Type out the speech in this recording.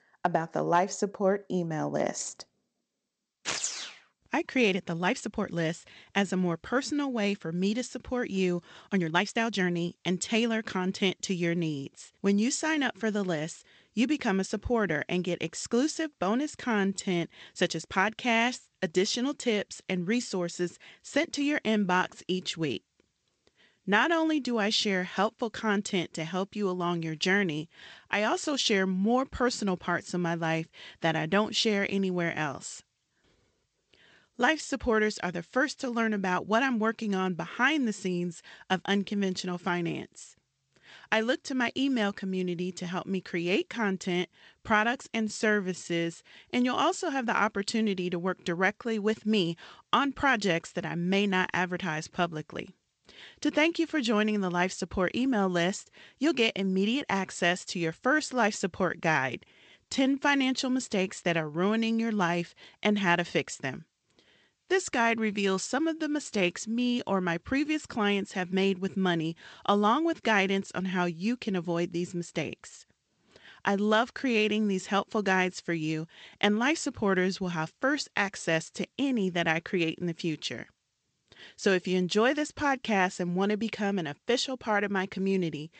about the life support email list. I created the life support list as a more personal way for me to support you on your lifestyle journey and tailor content to your needs. When you sign up for the list, you become a supporter and get exclusive bonus content such as podcasts, additional tips, and resources sent to your inbox each week. Not only do I share helpful content to help you along your journey, I also share more personal parts of my life that I don't share anywhere else. Life supporters are the first to learn about what I'm working on behind the scenes of unconventional finance. I look to my email community to help me create content, products, and services, and you'll also have the opportunity to work directly with me on projects that I may not advertise publicly. To thank you for joining the life support email list, you'll get immediate access to your first life support guide 10 financial mistakes that are ruining your life and how to fix them. This guide reveals some of the mistakes me or my previous clients have made with money, along with guidance on how you can avoid these mistakes. I love creating these helpful guides for you, and life supporters will have first access to any that I create in the future. So if you enjoy this podcast and want to become an official part of my community,